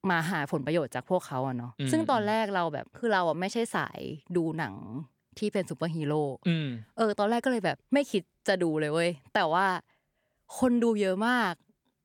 มาหาผลประโยชน์จากพวกเขาเนาะซึ่งตอนแรกเราแบบคือเราไม่ใช่สายดูหนังที่เป็นสุปเปอร์ฮีโร่เออตอนแรกก็เลยแบบไม่คิดจะดูเลยเว้ยแต่ว่าคนดูเยอะมาก